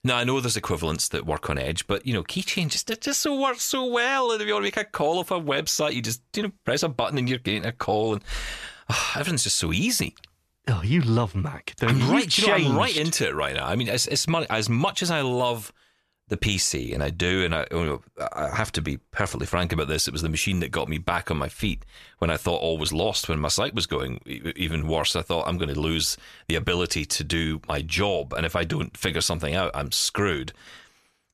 Now I know there's equivalents that work on Edge, but you know, Keychain just it just works so well. And if you want to make a call off a website, you just you know press a button and you're getting a call, and oh, everything's just so easy. Oh, you love Mac, I'm, you right, you know, I'm right into it right now. I mean, as, as, much, as much as I love the pc and i do and I, you know, I have to be perfectly frank about this it was the machine that got me back on my feet when i thought all was lost when my sight was going e- even worse i thought i'm going to lose the ability to do my job and if i don't figure something out i'm screwed